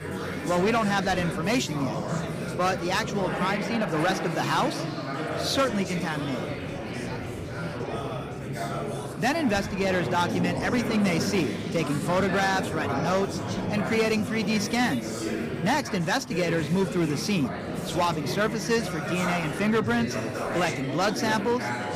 Well, we don't have that information yet. But the actual crime scene of the rest of the house? Certainly contaminated. Then investigators document everything they see, taking photographs, writing notes, and creating 3D scans. Next, investigators move through the scene, swapping surfaces for DNA and fingerprints, collecting blood samples,